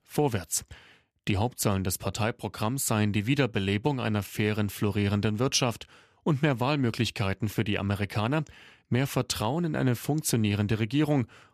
vorwärts? Die Hauptzahlen des Parteiprogramms seien die Wiederbelebung einer fairen, florierenden Wirtschaft und mehr Wahlmöglichkeiten für die Amerikaner, mehr Vertrauen in eine funktionierende Regierung